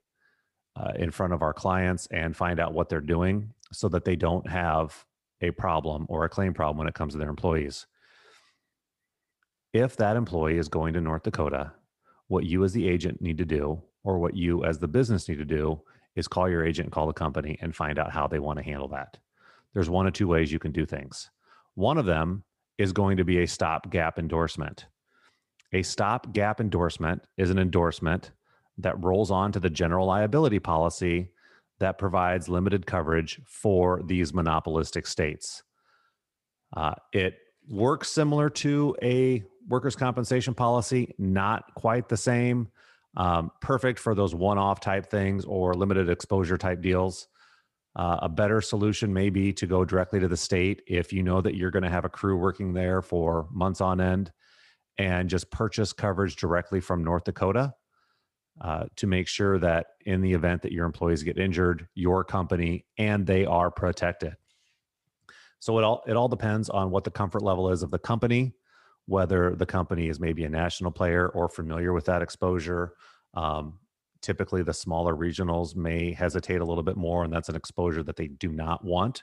in front of our clients and find out what they're doing so that they don't have, a problem or a claim problem when it comes to their employees. If that employee is going to North Dakota, what you as the agent need to do, or what you as the business need to do, is call your agent, and call the company, and find out how they want to handle that. There's one or two ways you can do things. One of them is going to be a stop gap endorsement. A stop gap endorsement is an endorsement that rolls on to the general liability policy. That provides limited coverage for these monopolistic states. Uh, it works similar to a workers' compensation policy, not quite the same. Um, perfect for those one off type things or limited exposure type deals. Uh, a better solution may be to go directly to the state if you know that you're going to have a crew working there for months on end and just purchase coverage directly from North Dakota. Uh, to make sure that in the event that your employees get injured, your company and they are protected. So it all it all depends on what the comfort level is of the company, whether the company is maybe a national player or familiar with that exposure. Um, typically, the smaller regionals may hesitate a little bit more, and that's an exposure that they do not want.